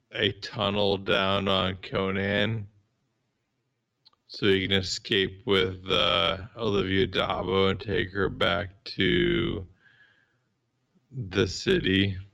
a tunnel down on Conan so he can escape with uh, Olivia Dabo and take her back to the city.